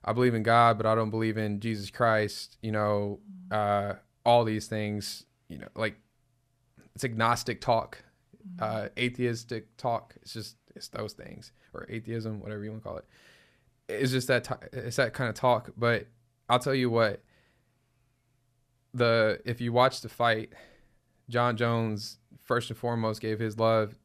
I believe in God but I don't believe in Jesus Christ. You know, uh, all these things, you know, like it's agnostic talk uh atheistic talk it's just it's those things or atheism whatever you want to call it it's just that t- it's that kind of talk but i'll tell you what the if you watch the fight john jones first and foremost gave his love